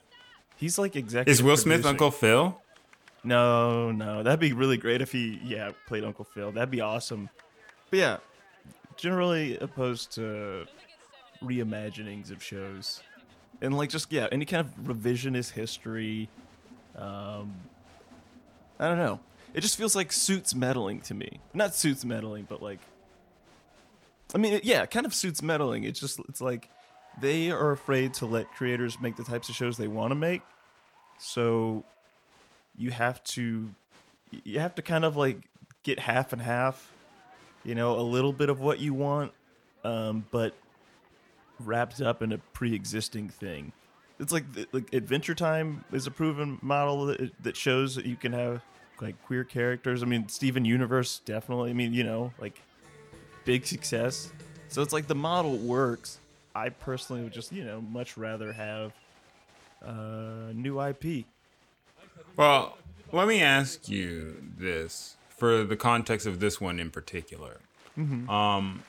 He's like executive. Is Will producing. Smith Uncle Phil? No, no. That'd be really great if he yeah, played Uncle Phil. That'd be awesome. But yeah, generally opposed to reimaginings of shows. And like just, yeah, any kind of revisionist history. Um. I don't know. It just feels like suits meddling to me. Not suits meddling, but like. I mean, yeah, it kind of suits meddling. It's just it's like they are afraid to let creators make the types of shows they want to make so you have to you have to kind of like get half and half you know a little bit of what you want um, but wrapped up in a pre-existing thing it's like the, like adventure time is a proven model that shows that you can have like queer characters i mean steven universe definitely i mean you know like big success so it's like the model works I personally would just you know much rather have a uh, new IP well let me ask you this for the context of this one in particular mm-hmm. um,